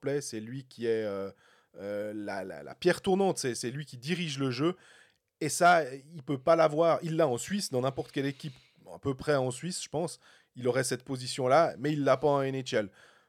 play, c'est lui qui est euh, euh, la, la, la pierre tournante, c'est, c'est lui qui dirige le jeu. Et ça, il peut pas l'avoir. Il l'a en Suisse dans n'importe quelle équipe. Bon, à peu près en Suisse, je pense, il aurait cette position-là, mais il ne l'a pas en NHL.